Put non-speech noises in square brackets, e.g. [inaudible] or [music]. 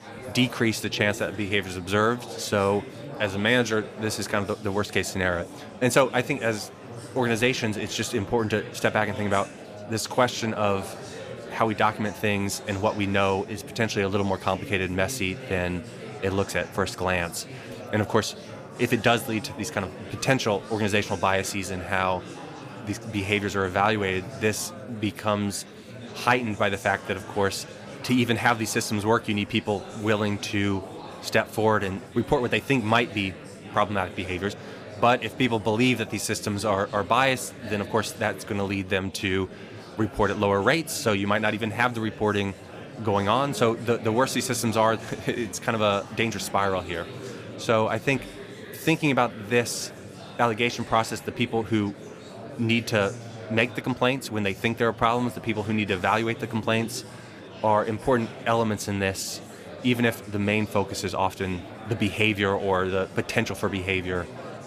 decrease the chance that behavior is observed. So, as a manager, this is kind of the worst case scenario. And so, I think as organizations, it's just important to step back and think about this question of how we document things and what we know is potentially a little more complicated and messy than it looks at first glance. And of course, if it does lead to these kind of potential organizational biases in how these behaviors are evaluated, this becomes heightened by the fact that of course, to even have these systems work, you need people willing to step forward and report what they think might be problematic behaviors. But if people believe that these systems are are biased, then of course that's going to lead them to report at lower rates. So you might not even have the reporting going on. So the, the worse these systems are, [laughs] it's kind of a dangerous spiral here. So I think Thinking about this allegation process, the people who need to make the complaints when they think there are problems, the people who need to evaluate the complaints, are important elements in this. Even if the main focus is often the behavior or the potential for behavior